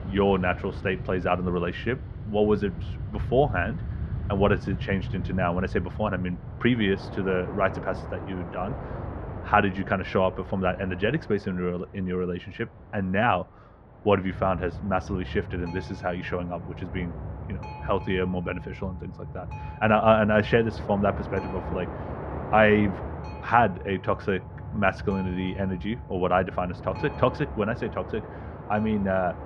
your natural state plays out in the relationship? What was it beforehand? And what has it changed into now? When I say beforehand, I mean previous to the rites of passage that you had done, how did you kind of show up from that energetic space in your, in your relationship? And now, what have you found has massively shifted? And this is how you're showing up, which has been you know healthier more beneficial and things like that and I, and I share this from that perspective of like I've had a toxic masculinity energy or what I define as toxic toxic when I say toxic I mean uh,